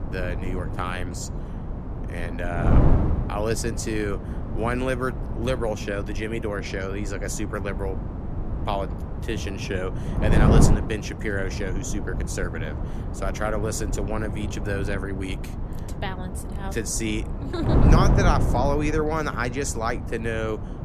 the New York Times. And uh I listen to one liber- liberal show, the Jimmy Dore show. He's like a super liberal politician show, and then I listen to Ben Shapiro's show, who's super conservative. So I try to listen to one of each of those every week to balance it out. To see, not that I follow either one. I just like to know